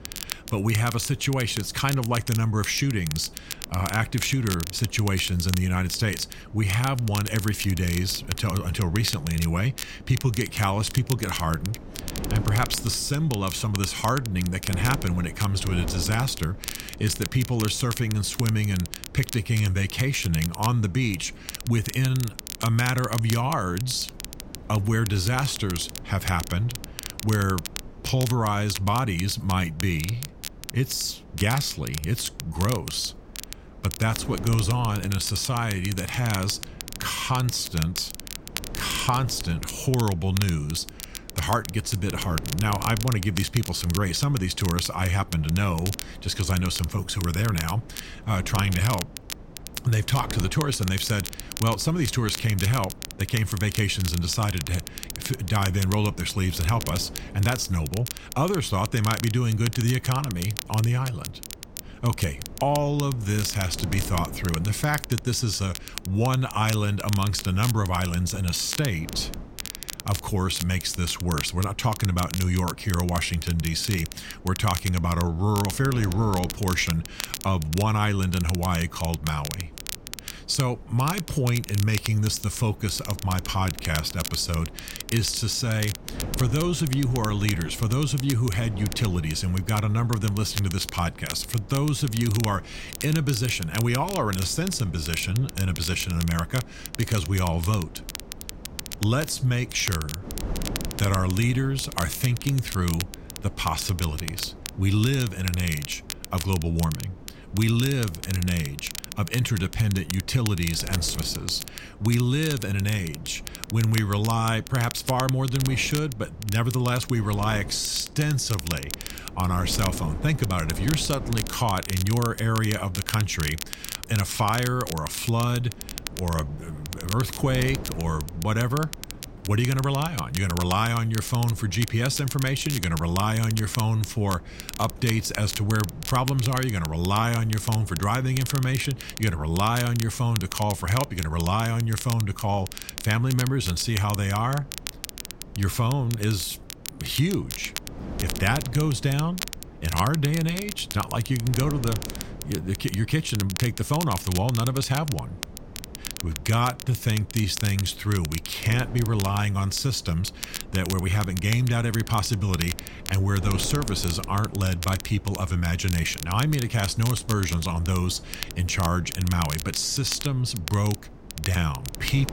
but we have a situation it's kind of like the number of shootings uh, active shooter situations in the United States we have one every few days until, until recently anyway people get callous people get hardened and perhaps the symbol of some of this hardening that can happen when it comes to a disaster is that people are surfing and swimming and picnicking and vacationing on the beach within a matter of yards of where disasters have happened, where pulverized bodies might be. It's ghastly, it's gross. But that's what goes on in a society that has constant, constant horrible news. The heart gets a bit hardened. Now I want to give these people some grace. Some of these tourists I happen to know, just because I know some folks who are there now, uh, trying to help. And they've talked to the tourists and they've said, "Well, some of these tourists came to help. They came for vacations and decided to f- dive in, roll up their sleeves, and help us. And that's noble. Others thought they might be doing good to the economy on the island." Okay, all of this has to be thought through, and the fact that this is a one island amongst a number of islands in a state. Of course, makes this worse. We're not talking about New York here or Washington, D.C. We're talking about a rural, fairly rural portion of one island in Hawaii called Maui. So my point in making this the focus of my podcast episode is to say for those of you who are leaders, for those of you who had utilities, and we've got a number of them listening to this podcast, for those of you who are in a position, and we all are in a sense in position, in a position in America, because we all vote. Let's make sure that our leaders are thinking through the possibilities. We live in an age of global warming. We live in an age of interdependent utilities and services. We live in an age when we rely perhaps far more than we should, but nevertheless, we rely extensively on our cell phone. Think about it. If you're suddenly caught in your area of the country in a fire or a flood, or an earthquake or whatever, what are you going to rely on? You're going to rely on your phone for GPS information. You're going to rely on your phone for updates as to where problems are. You're going to rely on your phone for driving information. You're going to rely on your phone to call for help. You're going to rely on your phone to call family members and see how they are. Your phone is huge. If that goes down in our day and age, it's not like you can go to the, the, the your kitchen and take the phone off the wall. None of us have one. So we've got to think these things through we can't be relying on systems that where we haven't gamed out every possibility and where those services aren't led by people of imagination now i mean to cast no aspersions on those in charge in maui but systems broke down